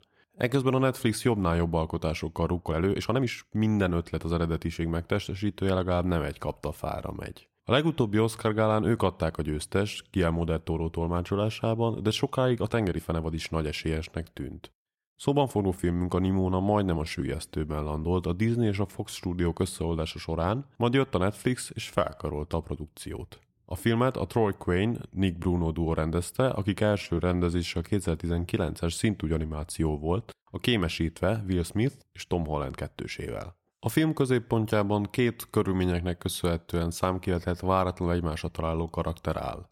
Ekközben a Netflix jobbnál jobb alkotásokkal rukkol elő, és ha nem is minden ötlet az eredetiség megtestesítője, legalább nem egy kapta fára megy. A legutóbbi Oscar Gálán ők adták a győztes, kiálmódált Toró tolmácsolásában, de sokáig a tengeri fenevad is nagy esélyesnek tűnt. Szóban forró filmünk a Nimona majdnem a sűjesztőben landolt a Disney és a Fox Studio összeoldása során, majd jött a Netflix és felkarolta a produkciót. A filmet a Troy Quayne, Nick Bruno duo rendezte, akik első rendezése a 2019-es szintúgy animáció volt, a kémesítve Will Smith és Tom Holland kettősével. A film középpontjában két körülményeknek köszönhetően számkihetett váratlan egymásra találó karakter áll.